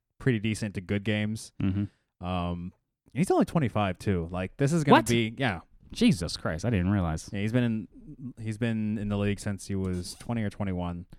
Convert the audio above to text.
Pretty decent to good games, mm-hmm. Um he's only like twenty five too. Like this is going to be, yeah. Jesus Christ, I didn't realize yeah, he's been in. He's been in the league since he was twenty or twenty one.